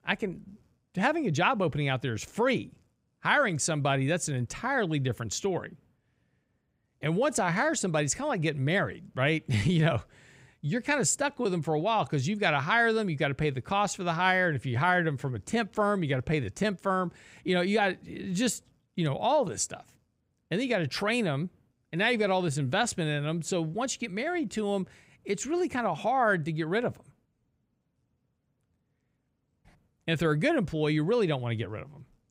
I can Having a job opening out there is free. Hiring somebody, that's an entirely different story. And once I hire somebody, it's kind of like getting married, right? You know, you're kind of stuck with them for a while because you've got to hire them, you've got to pay the cost for the hire. And if you hired them from a temp firm, you got to pay the temp firm. You know, you got just, you know, all this stuff. And then you got to train them. And now you've got all this investment in them. So once you get married to them, it's really kind of hard to get rid of them. And if they're a good employee, you really don't want to get rid of them